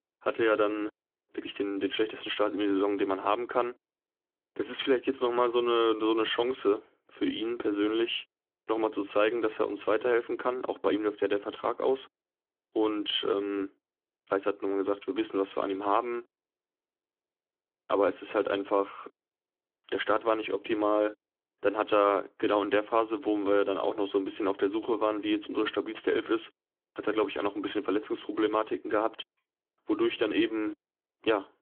hatte ja dann wirklich den den schlechtesten Start in der Saison, den man haben kann. Das ist vielleicht jetzt nochmal so eine, so eine Chance für ihn persönlich, nochmal zu zeigen, dass er uns weiterhelfen kann. Auch bei ihm läuft ja der Vertrag aus. Und Reis ähm, hat nochmal gesagt, wir wissen, was wir an ihm haben. Aber es ist halt einfach, der Start war nicht optimal. Dann hat er genau in der Phase, wo wir dann auch noch so ein bisschen auf der Suche waren, wie jetzt unsere stabilste Elf ist, hat er, glaube ich, auch noch ein bisschen Verletzungsproblematiken gehabt. Wodurch dann eben... Ja,